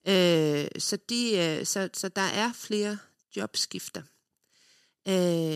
så, de, så, så der er flere jobskifter. Æ,